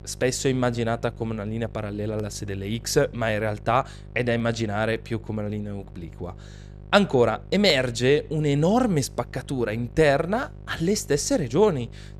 spesso è immaginata come una linea parallela all'asse delle x, ma in realtà è da immaginare più come una linea obliqua ancora emerge un'enorme spaccatura interna alle stesse regioni